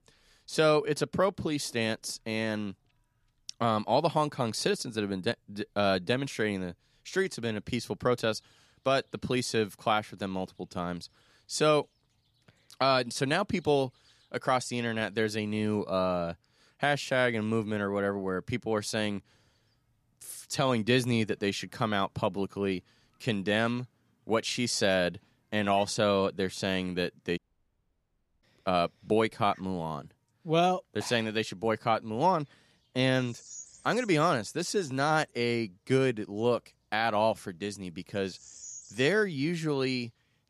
so it's a pro police stance, and um, all the Hong Kong citizens that have been de- de- uh, demonstrating in the streets have been a peaceful protest, but the police have clashed with them multiple times. So, uh, so now people across the internet, there's a new. Uh, Hashtag and movement or whatever, where people are saying, f- telling Disney that they should come out publicly, condemn what she said. And also, they're saying that they uh, boycott Mulan. Well, they're saying that they should boycott Mulan. And I'm going to be honest, this is not a good look at all for Disney because they're usually